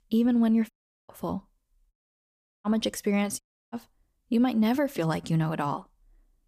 even when you're feeling doubtful, how much experience have, you might never feel like you know it all.